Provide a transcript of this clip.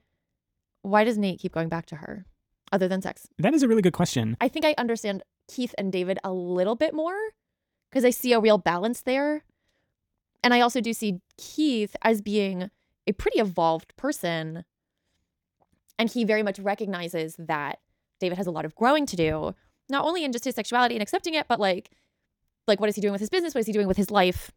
Why does Nate keep going back to her, other than sex? That is a really good question. I think I understand Keith and David a little bit more because I see a real balance there, and I also do see Keith as being a pretty evolved person and he very much recognizes that david has a lot of growing to do not only in just his sexuality and accepting it but like like what is he doing with his business what is he doing with his life